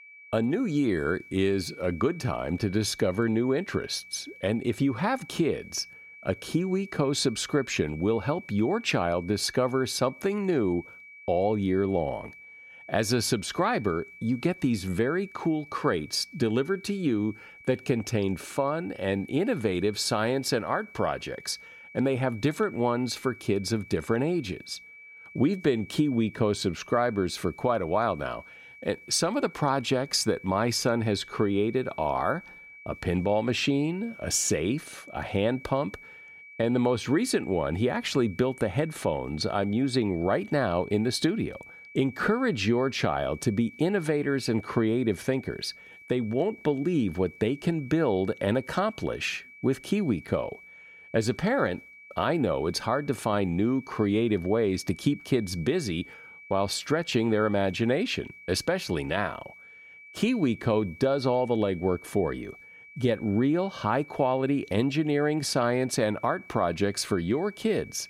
A new year is a good time to discover new interests. And if you have kids, a KiwiCo subscription will help your child discover something new all year long. As a subscriber, you get these very cool crates delivered to you that contain fun and innovative science and art projects. And they have different ones for kids of different ages. We've been KiwiCo subscribers for quite a while now. And some of the projects that my son has created are a pinball machine, a safe, a hand pump, and the most recent one, he actually built the headphones I'm using right now in the studio. Encourage your child to be innovators and creative thinkers. They won't believe what they can build and accomplish with KiwiCo. As a parent, I know it's hard to find new creative ways to keep kids busy while stretching their imagination, especially now. KiwiCo does all the legwork for you. Get real high quality engineering, science, and art projects for your kids.